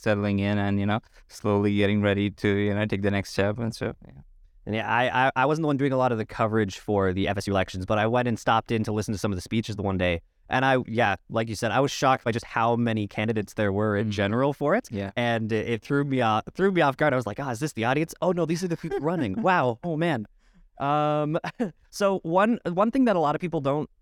settling in and, you know, slowly getting ready to, you know, take the next step. And so, yeah. And yeah, I, I, I wasn't the one doing a lot of the coverage for the FSU elections, but I went and stopped in to listen to some of the speeches the one day. And I, yeah, like you said, I was shocked by just how many candidates there were in general for it. Yeah, and it, it threw me off. Threw me off guard. I was like, "Ah, oh, is this the audience?" Oh no, these are the people running. Wow. Oh man. Um, so one one thing that a lot of people don't